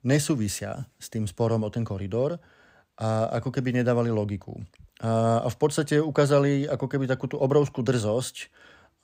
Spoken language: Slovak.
nesúvisia s tým sporom o ten koridor a ako keby nedávali logiku. A, a v podstate ukázali ako keby takúto obrovskú drzosť,